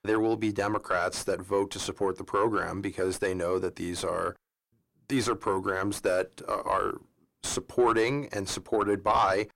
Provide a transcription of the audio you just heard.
there will be Democrats that vote to support the program because they know that these are these are programs that uh, are, Supporting and supported by